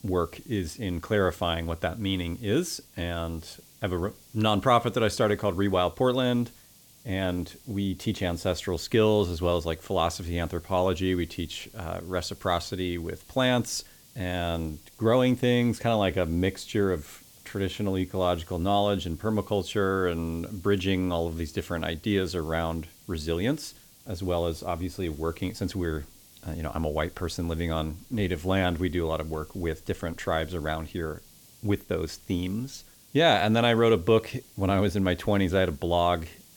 work is in clarifying what that meaning is. and i have a re- nonprofit that i started called rewild portland. and we teach ancestral skills as well as like philosophy, anthropology. we teach uh, reciprocity with plants. And growing things, kind of like a mixture of traditional ecological knowledge and permaculture, and bridging all of these different ideas around resilience, as well as obviously working. Since we're, uh, you know, I'm a white person living on native land, we do a lot of work with different tribes around here with those themes. Yeah. And then I wrote a book when I was in my 20s. I had a blog uh,